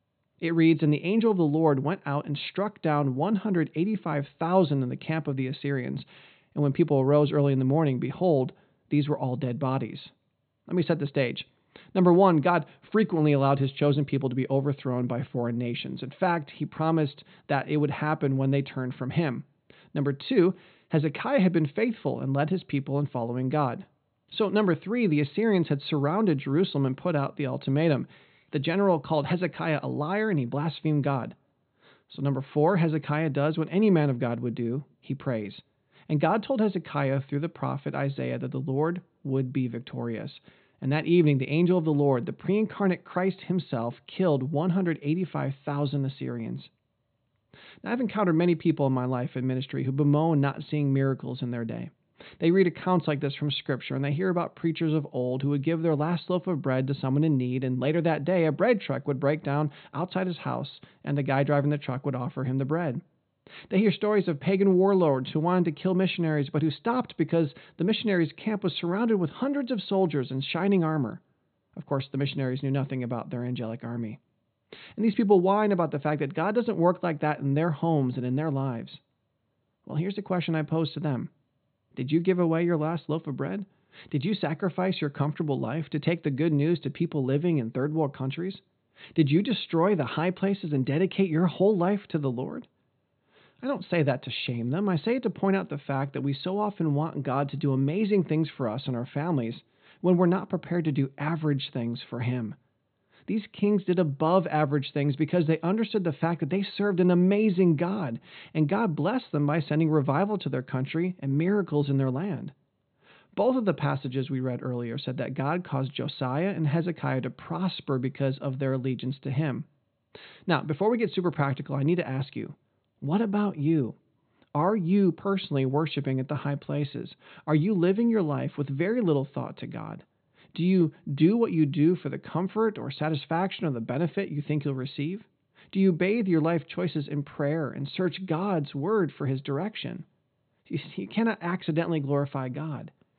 It reads, And the angel of the Lord went out and struck down 185,000 in the camp of the Assyrians. And when people arose early in the morning, behold, these were all dead bodies. Let me set the stage. Number one, God frequently allowed his chosen people to be overthrown by foreign nations. In fact, he promised that it would happen when they turned from him. Number two, Hezekiah had been faithful and led his people in following God. So, number three, the Assyrians had surrounded Jerusalem and put out the ultimatum. The general called Hezekiah a liar and he blasphemed God. So, number four, Hezekiah does what any man of God would do he prays. And God told Hezekiah through the prophet Isaiah that the Lord would be victorious and that evening the angel of the lord the preincarnate christ himself killed 185000 assyrians. now i've encountered many people in my life and ministry who bemoan not seeing miracles in their day they read accounts like this from scripture and they hear about preachers of old who would give their last loaf of bread to someone in need and later that day a bread truck would break down outside his house and the guy driving the truck would offer him the bread. They hear stories of pagan warlords who wanted to kill missionaries but who stopped because the missionaries' camp was surrounded with hundreds of soldiers in shining armor. Of course, the missionaries knew nothing about their angelic army. And these people whine about the fact that God doesn't work like that in their homes and in their lives. Well, here's a question I pose to them Did you give away your last loaf of bread? Did you sacrifice your comfortable life to take the good news to people living in third world countries? Did you destroy the high places and dedicate your whole life to the Lord? I don't say that to shame them. I say it to point out the fact that we so often want God to do amazing things for us and our families when we're not prepared to do average things for Him. These kings did above average things because they understood the fact that they served an amazing God, and God blessed them by sending revival to their country and miracles in their land. Both of the passages we read earlier said that God caused Josiah and Hezekiah to prosper because of their allegiance to Him. Now, before we get super practical, I need to ask you. What about you? Are you personally worshiping at the high places? Are you living your life with very little thought to God? Do you do what you do for the comfort or satisfaction or the benefit you think you'll receive? Do you bathe your life choices in prayer and search God's word for His direction? You you cannot accidentally glorify God.